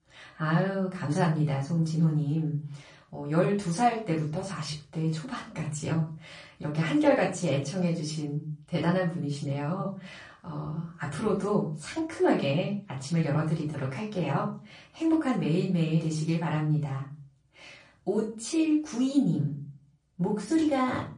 아유, 감사합니다. 송진호님. 12살 때부터 40대 초반까지요. 이렇게 한결같이 애청해주신 대단한 분이시네요. 어, 앞으로도 상큼하게 아침을 열어드리도록 할게요. 행복한 매일매일 되시길 바랍니다. 5792님, 목소리가